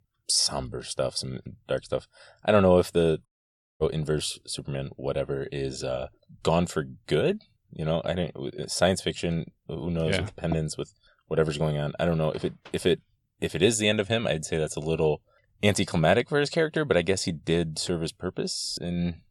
Somber stuff, some dark stuff. I don't know if the Bizarro inverse Superman, whatever, is uh, gone for good. You know, I don't. Science fiction. Who knows yeah. with with whatever's going on. I don't know if it, if it, if it is the end of him. I'd say that's a little anticlimactic for his character, but I guess he did serve his purpose in